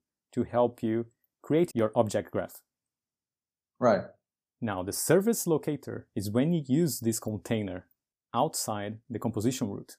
to help you create your object graph right now the service locator is when you use this container outside the composition root